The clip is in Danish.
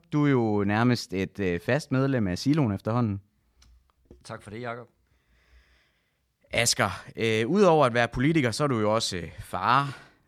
Du er jo nærmest et fast medlem af Siloen efterhånden. Tak for det, Jacob. Asker. Øh, ud over at være politiker, så er du jo også øh, far,